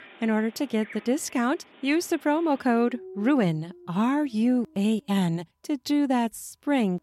In order to get the discount, use the promo code RUIN R U A N to do that spring